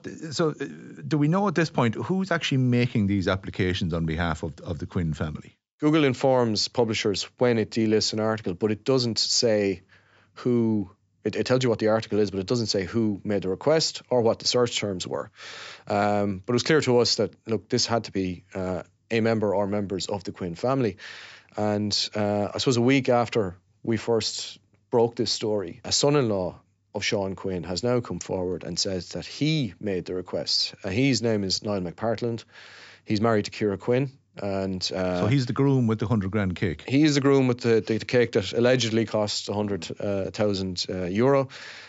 so, do we know at this point who's actually making these applications on behalf of, of the Quinn family? Google informs publishers when it delists an article, but it doesn't say who. It, it tells you what the article is, but it doesn't say who made the request or what the search terms were. Um But it was clear to us that look, this had to be uh, a member or members of the Quinn family. And uh, I suppose a week after we first. Broke this story. A son in law of Sean Quinn has now come forward and says that he made the request. Uh, his name is Niall McPartland. He's married to Kira Quinn. And, uh, so he's the groom with the 100 grand cake? He is the groom with the, the, the cake that allegedly cost 100,000 uh, uh, euro.